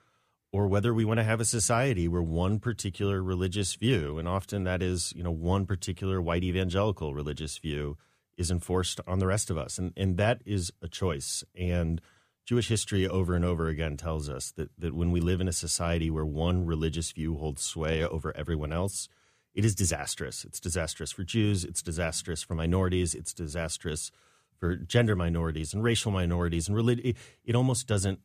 or whether we want to have a society where one particular religious view and often that is, you know, one particular white evangelical religious view is enforced on the rest of us and and that is a choice and jewish history over and over again tells us that, that when we live in a society where one religious view holds sway over everyone else, it is disastrous. it's disastrous for jews. it's disastrous for minorities. it's disastrous for gender minorities and racial minorities. and religion. it almost doesn't